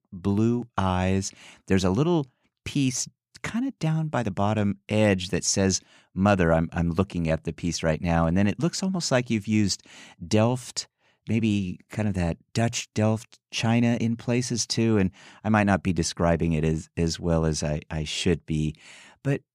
blue eyes. There's a little piece. Kind of down by the bottom edge that says mother i'm I'm looking at the piece right now and then it looks almost like you've used Delft maybe kind of that Dutch delft China in places too and I might not be describing it as as well as I I should be but